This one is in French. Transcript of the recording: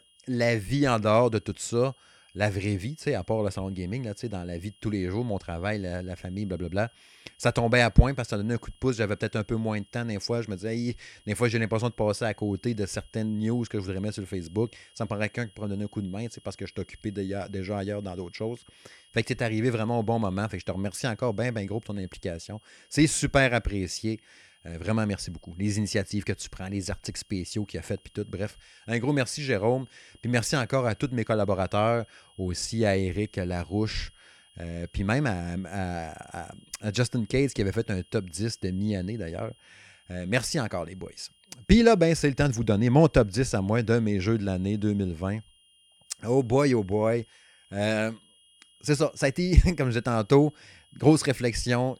la vie en dehors de tout ça. La vraie vie, tu sais, à part le sound gaming, là, dans la vie de tous les jours, mon travail, la, la famille, bla, ça tombait à point parce que ça donnait un coup de pouce. J'avais peut-être un peu moins de temps des fois. Je me disais, des fois, j'ai l'impression de passer à côté de certaines news que je voudrais mettre sur le Facebook. Ça me prendrait qu'un qui pourrait me donner un coup de main. C'est parce que je t'occupais déjà, déjà ailleurs dans d'autres choses. Fait que tu arrivé vraiment au bon moment. Fait que je te remercie encore, ben, ben gros pour ton implication. C'est super apprécié. Euh, vraiment, merci beaucoup. Les initiatives que tu prends, les articles spéciaux qu'il a faits, puis tout. Bref, un gros merci, Jérôme. Puis merci encore à tous mes collaborateurs, aussi à Eric, Larouche, euh, puis même à, à, à Justin Case, qui avait fait un top 10 de mi-année, d'ailleurs. Euh, merci encore, les boys. Puis là, ben, c'est le temps de vous donner mon top 10 à moi de mes jeux de l'année 2020. Oh boy, oh boy. Euh, c'est ça, ça a été, comme je disais tantôt. Grosse réflexion,